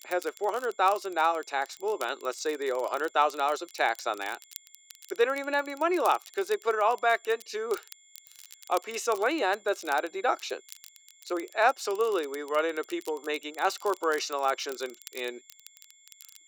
has a $400000 taxable event let's say they owe $100000 of tax on that but they don't even have any money left because they put it all back into a piece of land that's not a deduction so we absolutely we run into people making s corporation elections in, in